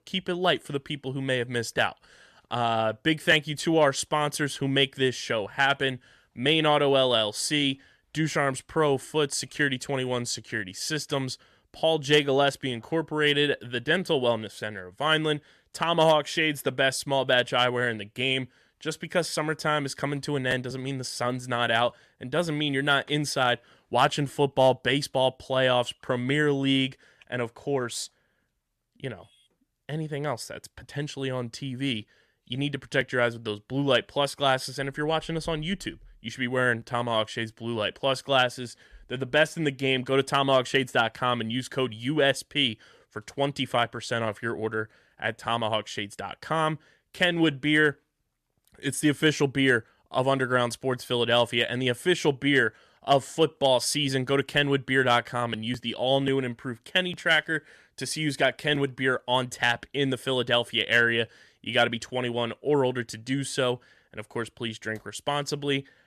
keep it light for the people who may have missed out. Uh, big thank you to our sponsors who make this show happen, Main Auto LLC. Ducharme's Pro Foot Security Twenty One Security Systems, Paul J Gillespie Incorporated, The Dental Wellness Center of Vineland, Tomahawk Shades—the best small batch eyewear in the game. Just because summertime is coming to an end doesn't mean the sun's not out, and doesn't mean you're not inside watching football, baseball playoffs, Premier League, and of course, you know, anything else that's potentially on TV. You need to protect your eyes with those Blue Light Plus glasses. And if you're watching us on YouTube. You should be wearing Tomahawk Shades Blue Light Plus glasses. They're the best in the game. Go to Tomahawkshades.com and use code USP for 25% off your order at Tomahawkshades.com. Kenwood Beer, it's the official beer of Underground Sports Philadelphia and the official beer of football season. Go to KenwoodBeer.com and use the all new and improved Kenny Tracker to see who's got Kenwood Beer on tap in the Philadelphia area. You got to be 21 or older to do so. And of course, please drink responsibly.